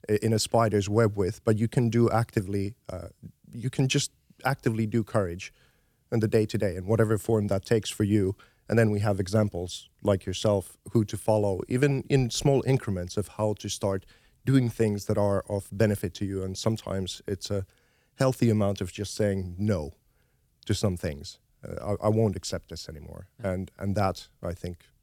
in a spider's web with but you can do actively uh, you can just actively do courage in the day to day in whatever form that takes for you and then we have examples like yourself who to follow even in small increments of how to start doing things that are of benefit to you and sometimes it's a healthy amount of just saying no to some things uh, I, I won't accept this anymore mm-hmm. and and that i think